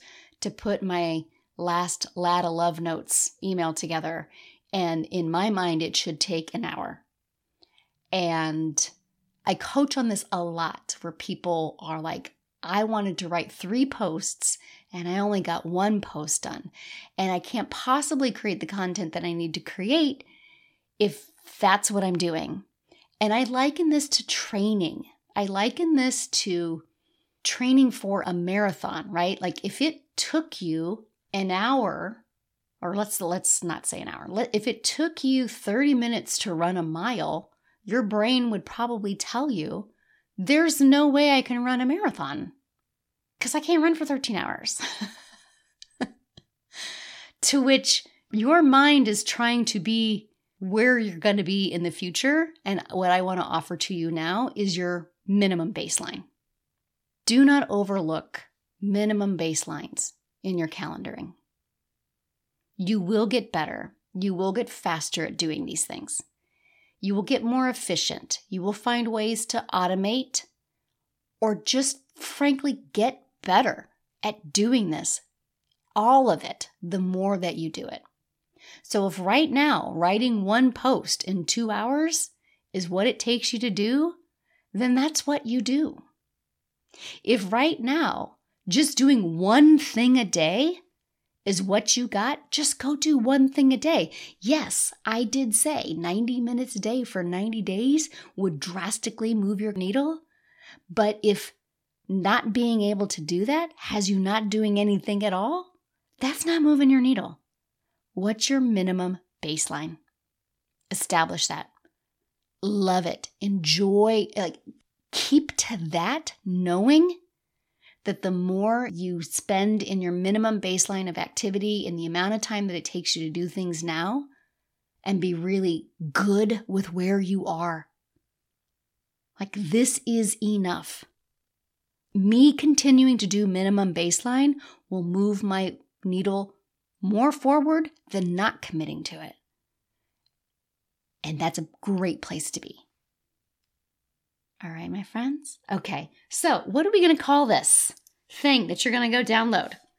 to put my last lad of love notes email together and in my mind it should take an hour and i coach on this a lot where people are like i wanted to write three posts and i only got one post done and i can't possibly create the content that i need to create if that's what i'm doing and i liken this to training i liken this to training for a marathon right like if it took you an hour, or let let's not say an hour. Let, if it took you 30 minutes to run a mile, your brain would probably tell you, there's no way I can run a marathon because I can't run for 13 hours. to which your mind is trying to be where you're going to be in the future. and what I want to offer to you now is your minimum baseline. Do not overlook minimum baselines. In your calendaring, you will get better. You will get faster at doing these things. You will get more efficient. You will find ways to automate or just frankly get better at doing this, all of it, the more that you do it. So, if right now writing one post in two hours is what it takes you to do, then that's what you do. If right now, just doing one thing a day is what you got. Just go do one thing a day. Yes, I did say 90 minutes a day for 90 days would drastically move your needle. But if not being able to do that has you not doing anything at all, that's not moving your needle. What's your minimum baseline? Establish that. Love it. Enjoy, like, keep to that knowing. That the more you spend in your minimum baseline of activity in the amount of time that it takes you to do things now and be really good with where you are, like this is enough. Me continuing to do minimum baseline will move my needle more forward than not committing to it. And that's a great place to be. All right, my friends. Okay, so what are we going to call this thing that you're going to go download?